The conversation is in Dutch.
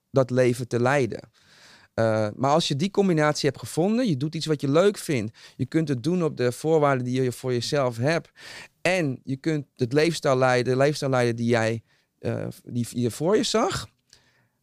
dat leven te leiden. Uh, maar als je die combinatie hebt gevonden, je doet iets wat je leuk vindt, je kunt het doen op de voorwaarden die je voor jezelf hebt, en je kunt het leefstijl leiden, de leefstijl leiden die, jij, uh, die je voor je zag,